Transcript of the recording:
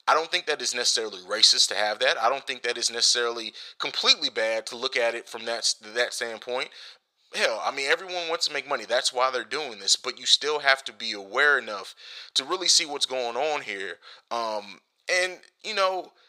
I don't think that is necessarily racist to have that I don't think that is necessarily completely bad to look at it from that that standpoint hell I mean everyone wants to make money that's why they're doing this but you still have to be aware enough to really see what's going on here um and you know